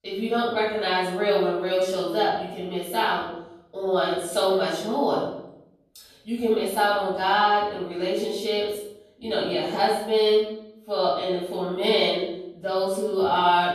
if you don't recognize real when real shows up you can miss out on so much more you can miss out on God and relationships you know your husband for and for men those who are